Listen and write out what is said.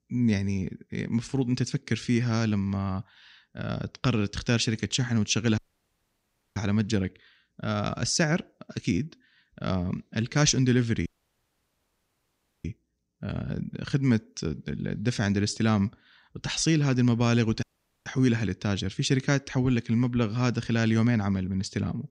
يعني المفروض انت تفكر فيها لما تقرر تختار شركة شحن وتشغلها على متجرك السعر أكيد الكاش اون ديليفري خدمة الدفع عند الاستلام تحصيل هذه المبالغ وتحويلها للتاجر في شركات تحول لك المبلغ هذا خلال يومين عمل من استلامه